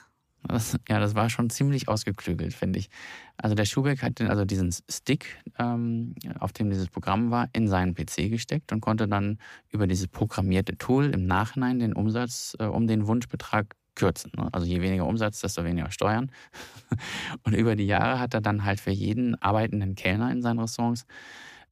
Ja, das war schon ziemlich ausgeklügelt, finde ich. Also der Schuhbeck hat also diesen Stick, auf dem dieses Programm war, in seinen PC gesteckt und konnte dann über dieses programmierte Tool im Nachhinein den Umsatz um den Wunschbetrag kürzen. Also je weniger Umsatz, desto weniger Steuern. Und über die Jahre hat er dann halt für jeden arbeitenden Kellner in seinen Restaurants